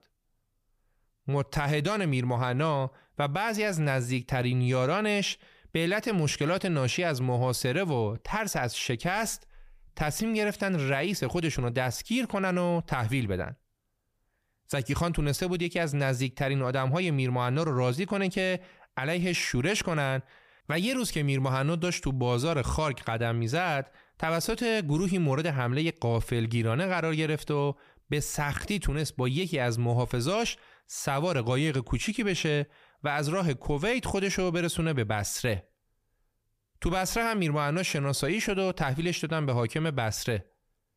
متحدان میر و بعضی از نزدیکترین یارانش به علت مشکلات ناشی از محاصره و ترس از شکست تصمیم گرفتن رئیس خودشون رو دستگیر کنن و تحویل بدن. زکی خان تونسته بود یکی از نزدیکترین آدمهای میر رو راضی کنه که علیه شورش کنن و یه روز که میر داشت تو بازار خارک قدم میزد توسط گروهی مورد حمله قافل گیرانه قرار گرفت و به سختی تونست با یکی از محافظاش سوار قایق کوچیکی بشه و از راه کویت خودش رو برسونه به بسره تو بسره هم میر شناسایی شد و تحویلش دادن به حاکم بسره